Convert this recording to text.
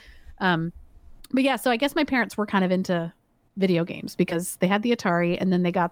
Um, but yeah, so I guess my parents were kind of into video games because they had the Atari, and then they got